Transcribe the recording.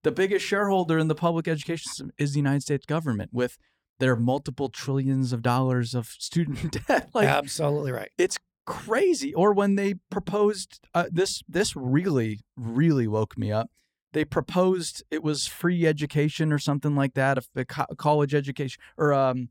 The biggest shareholder in the public education system is the United States government with there are multiple trillions of dollars of student debt like, absolutely right it's crazy or when they proposed uh, this this really really woke me up they proposed it was free education or something like that a co- college education or um,